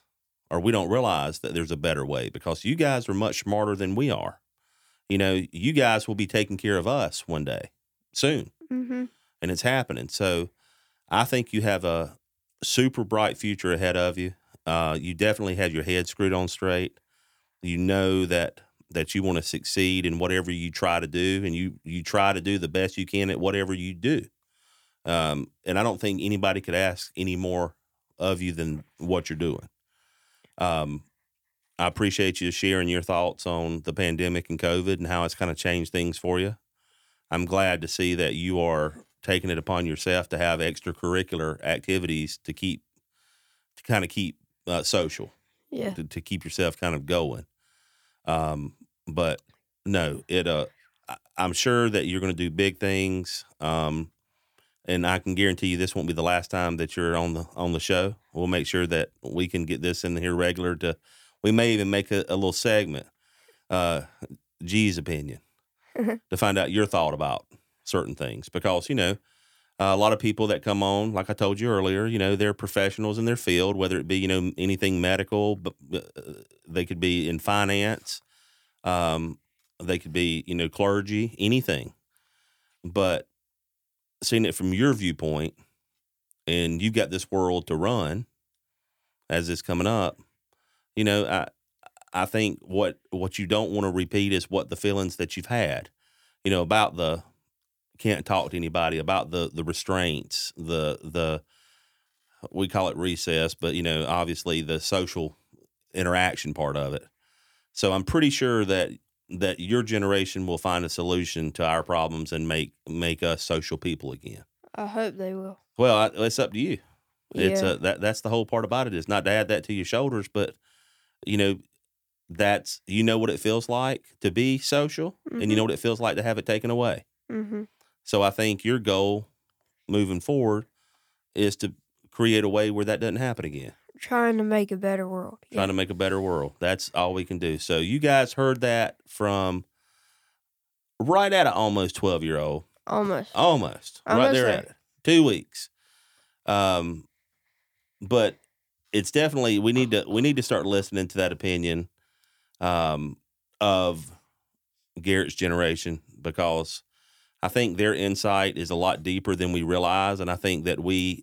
or we don't realize that there's a better way because you guys are much smarter than we are, you know, you guys will be taking care of us one day soon. Mm-hmm. And it's happening. So, I think you have a super bright future ahead of you. Uh, you definitely have your head screwed on straight. You know that that you want to succeed in whatever you try to do, and you you try to do the best you can at whatever you do. Um, and I don't think anybody could ask any more of you than what you're doing. Um, I appreciate you sharing your thoughts on the pandemic and COVID and how it's kind of changed things for you. I'm glad to see that you are. Taking it upon yourself to have extracurricular activities to keep, to kind of keep uh, social, yeah, to, to keep yourself kind of going. Um, but no, it. Uh, I, I'm sure that you're going to do big things, um, and I can guarantee you this won't be the last time that you're on the on the show. We'll make sure that we can get this in here regular. To we may even make a, a little segment, uh G's opinion, mm-hmm. to find out your thought about. Certain things, because you know, uh, a lot of people that come on, like I told you earlier, you know, they're professionals in their field, whether it be you know anything medical, but uh, they could be in finance, um, they could be you know clergy, anything. But seeing it from your viewpoint, and you've got this world to run as it's coming up, you know, I I think what what you don't want to repeat is what the feelings that you've had, you know, about the can't talk to anybody about the, the restraints the the we call it recess but you know obviously the social interaction part of it so i'm pretty sure that, that your generation will find a solution to our problems and make make us social people again i hope they will well I, it's up to you yeah. it's a, that that's the whole part about it is not to add that to your shoulders but you know that's you know what it feels like to be social mm-hmm. and you know what it feels like to have it taken away mm mm-hmm. mhm so I think your goal moving forward is to create a way where that doesn't happen again. Trying to make a better world. Trying yeah. to make a better world. That's all we can do. So you guys heard that from right at of almost 12 year old. Almost. Almost. Right almost there right. at it. two weeks. Um but it's definitely we need to we need to start listening to that opinion um of Garrett's generation because I think their insight is a lot deeper than we realize. And I think that we